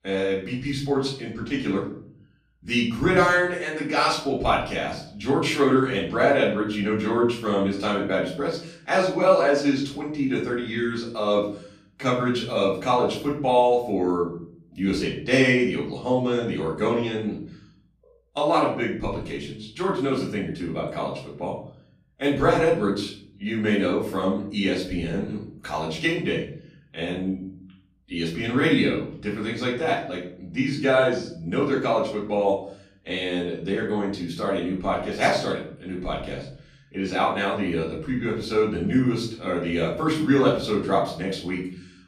uh, BP Sports in particular, the Gridiron and the Gospel podcast, George Schroeder and Brad Edwards. You know, George from his time at Baptist Press, as well as his 20 to 30 years of coverage of college football for USA Today, the Oklahoma and the Oregonian, a lot of big publications. George knows a thing or two about college football. And Brad Edwards, you may know from ESPN College Game Day and ESPN Radio, and different things like that. Like these guys know their college football and they are going to start a new podcast, I have started a new podcast. It is out now, the uh, The preview episode, the newest or the uh, first real episode drops next week.